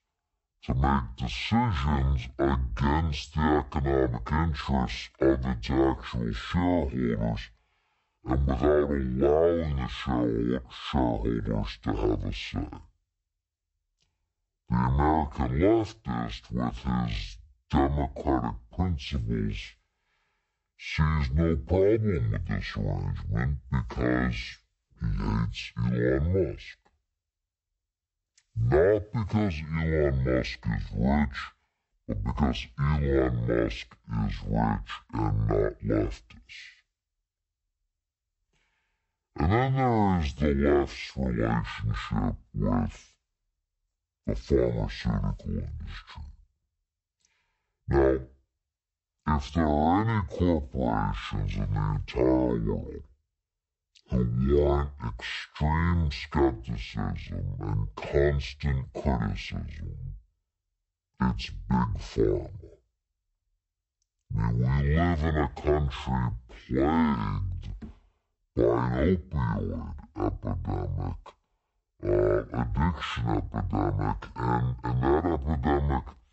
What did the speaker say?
to make decisions against the economic interests of its actual shareholders and without allowing the shareholders to have a say. The American leftist, with his democratic principles, sees no problem with this arrangement because he hates Elon Musk. Not because Elon Musk is rich. But because Elon Musk is rich and not leftist. And then there is the left's relationship with the pharmaceutical industry. Now, if there are any corporations in the entire world who warrant extreme skepticism and constant criticism, it's Big Pharma. I mean, we live in a country plagued by an opioid epidemic, uh, addiction epidemic, and, and that epidemic